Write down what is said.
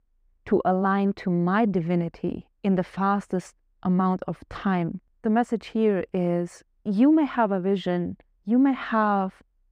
to align to my divinity in the fastest amount of time. The message here is, you may have a vision, you may have